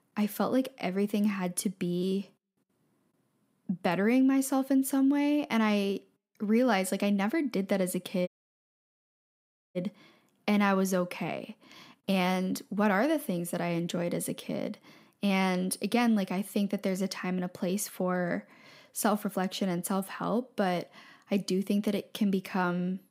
I felt like everything had to be bettering myself in some way. And I realized like I never did that as a kid, and I was okay. And what are the things that I enjoyed as a kid? And again, like I think that there's a time and a place for self reflection and self help, but I do think that it can become